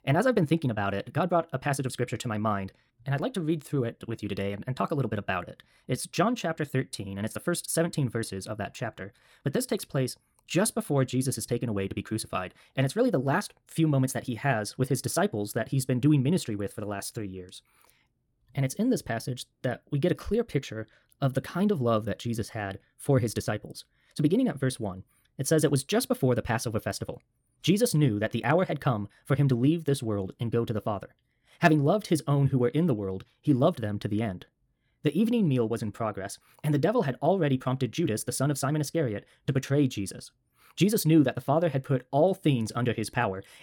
And as I've been thinking about it, God brought a passage of Scripture to my mind. And I'd like to read through it with you today and, and talk a little bit about it. It's John chapter 13, and it's the first 17 verses of that chapter. But this takes place just before Jesus is taken away to be crucified. And it's really the last few moments that he has with his disciples that he's been doing ministry with for the last three years. And it's in this passage that we get a clear picture. Of the kind of love that Jesus had for his disciples. So, beginning at verse 1, it says it was just before the Passover festival. Jesus knew that the hour had come for him to leave this world and go to the Father. Having loved his own who were in the world, he loved them to the end. The evening meal was in progress. And the devil had already prompted Judas, the son of Simon Iscariot, to betray Jesus. Jesus knew that the Father had put all things under his power,